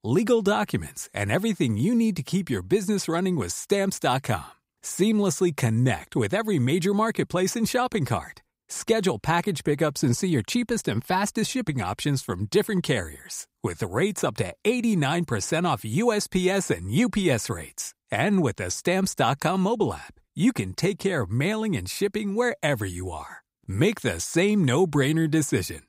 legal documents, and everything you need to keep your business running with Stamps.com seamlessly connect with every major marketplace and shopping cart. Schedule package pickups and see your cheapest and fastest shipping options from different carriers. With rates up to 89% off USPS and UPS rates. And with the Stamps.com mobile app, you can take care of mailing and shipping wherever you are. Make the same no brainer decision